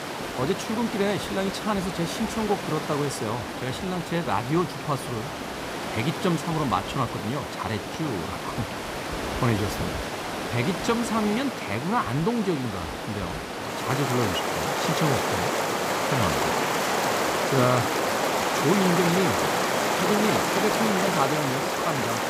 어제 출근길에 신랑이 차 안에서 제 신청곡 들었다고 했어요. 제가 신랑 제 라디오 주파수를 102.3으로 맞춰놨거든요. 잘했쥬라고 보내주셨습니다. 102.3이면 대구나 안동지역인가? 근데요. 어, 자주 들러주십시오. 신청곡도 환영합니다. 자, 조윤견님, 태디님 새벽형 인간 다 되었네요. 축하합니다.